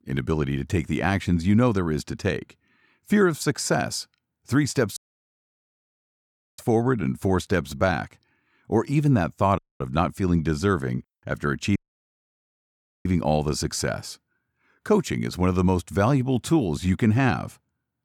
inability to take the actions you know there is to take, fear of success, three steps forward and four steps back, or even that thought of not feeling deserving after achieving all the success, coaching is one of the most valuable tools you can have.